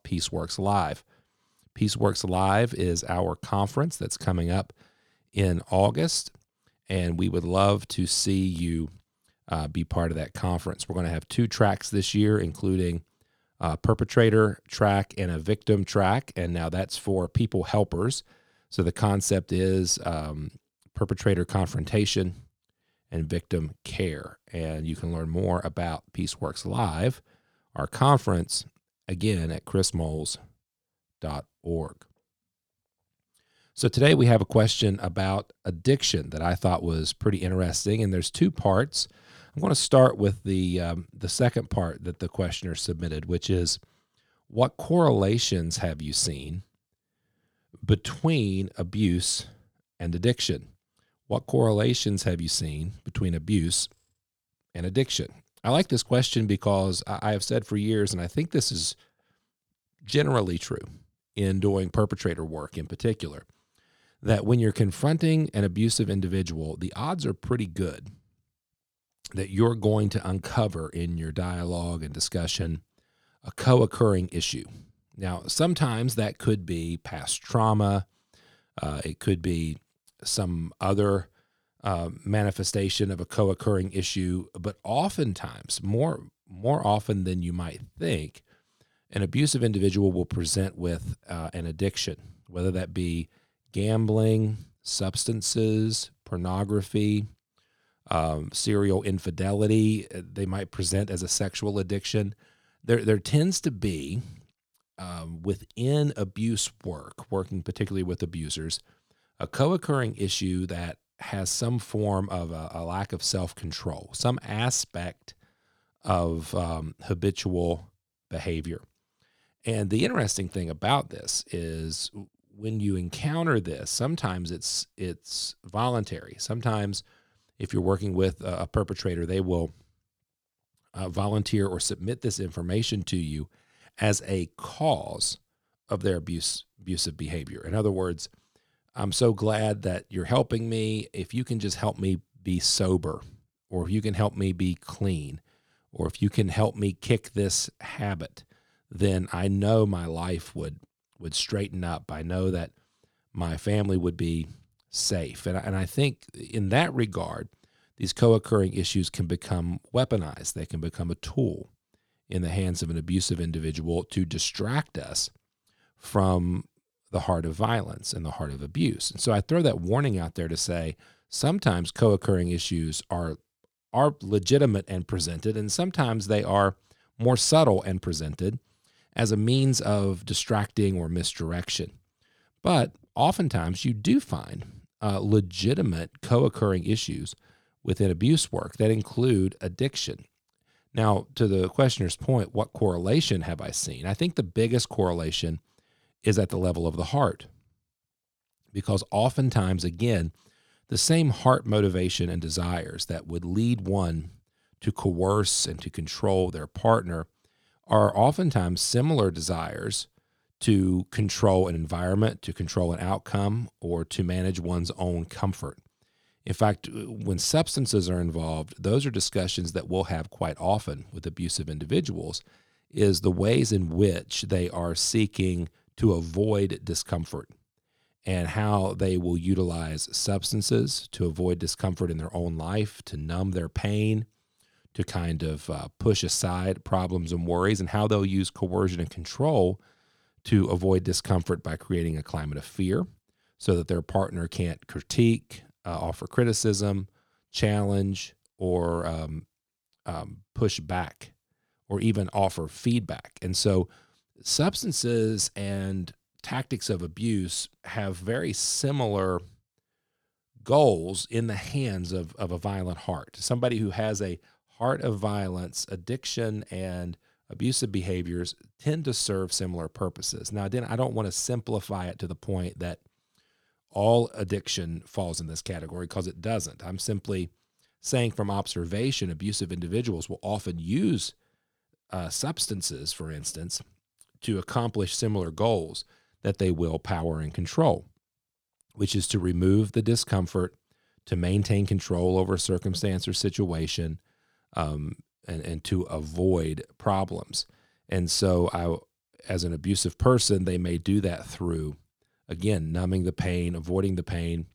peaceworks live peaceworks live is our conference that's coming up in august and we would love to see you uh, be part of that conference we're going to have two tracks this year including uh, perpetrator track and a victim track and now that's for people helpers so the concept is um, Perpetrator confrontation and victim care. And you can learn more about Peaceworks Live, our conference, again at chrismoles.org. So today we have a question about addiction that I thought was pretty interesting. And there's two parts. I'm going to start with the, um, the second part that the questioner submitted, which is what correlations have you seen between abuse and addiction? What correlations have you seen between abuse and addiction? I like this question because I have said for years, and I think this is generally true in doing perpetrator work in particular, that when you're confronting an abusive individual, the odds are pretty good that you're going to uncover in your dialogue and discussion a co occurring issue. Now, sometimes that could be past trauma, uh, it could be some other uh, manifestation of a co-occurring issue, but oftentimes, more more often than you might think, an abusive individual will present with uh, an addiction, whether that be gambling, substances, pornography, um, serial infidelity, they might present as a sexual addiction. There, there tends to be um, within abuse work, working particularly with abusers, a co occurring issue that has some form of a, a lack of self control, some aspect of um, habitual behavior. And the interesting thing about this is when you encounter this, sometimes it's, it's voluntary. Sometimes, if you're working with a, a perpetrator, they will uh, volunteer or submit this information to you as a cause of their abuse, abusive behavior. In other words, I'm so glad that you're helping me if you can just help me be sober or if you can help me be clean or if you can help me kick this habit then I know my life would would straighten up I know that my family would be safe and I, and I think in that regard these co-occurring issues can become weaponized they can become a tool in the hands of an abusive individual to distract us from the heart of violence and the heart of abuse, and so I throw that warning out there to say: sometimes co-occurring issues are are legitimate and presented, and sometimes they are more subtle and presented as a means of distracting or misdirection. But oftentimes, you do find uh, legitimate co-occurring issues within abuse work that include addiction. Now, to the questioner's point, what correlation have I seen? I think the biggest correlation is at the level of the heart because oftentimes again the same heart motivation and desires that would lead one to coerce and to control their partner are oftentimes similar desires to control an environment to control an outcome or to manage one's own comfort in fact when substances are involved those are discussions that we'll have quite often with abusive individuals is the ways in which they are seeking to avoid discomfort and how they will utilize substances to avoid discomfort in their own life, to numb their pain, to kind of uh, push aside problems and worries, and how they'll use coercion and control to avoid discomfort by creating a climate of fear so that their partner can't critique, uh, offer criticism, challenge, or um, um, push back or even offer feedback. And so, Substances and tactics of abuse have very similar goals in the hands of, of a violent heart. Somebody who has a heart of violence, addiction, and abusive behaviors tend to serve similar purposes. Now, then I don't want to simplify it to the point that all addiction falls in this category because it doesn't. I'm simply saying from observation, abusive individuals will often use uh, substances, for instance to accomplish similar goals that they will power and control which is to remove the discomfort to maintain control over circumstance or situation um, and, and to avoid problems and so I, as an abusive person they may do that through again numbing the pain avoiding the pain